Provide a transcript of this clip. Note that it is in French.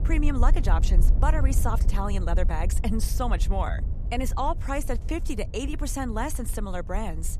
premium luggage options, buttery soft Italian leather bags, and so much more. And is all priced at fifty to eighty percent less than similar brands.